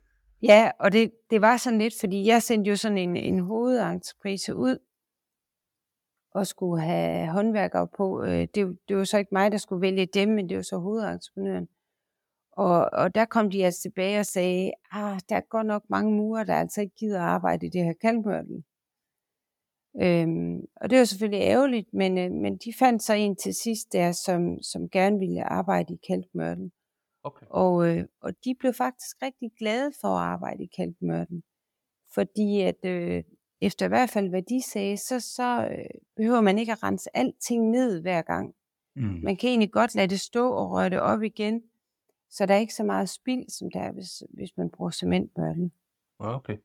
Ja, og det, det var sådan lidt, fordi jeg sendte jo sådan en, en hovedangsprise ud, og skulle have håndværkere på. Det, det var så ikke mig, der skulle vælge dem, men det var så hovedentreprenøren. Og, og der kom de altså tilbage og sagde, at der går nok mange murere, der altså ikke gider arbejde i det her kaldbørdel. Øhm, og det var selvfølgelig ærgerligt, men øh, men de fandt så en til sidst der, som, som gerne ville arbejde i Kaltmørden. Okay. Og, øh, og de blev faktisk rigtig glade for at arbejde i Kaltmørden. Fordi at øh, efter i hvert fald hvad de sagde, så, så øh, behøver man ikke at rense alting ned hver gang. Mm. Man kan egentlig godt lade det stå og røre det op igen, så der er ikke så meget spild, som der er, hvis, hvis man bruger cementmørden. Okay.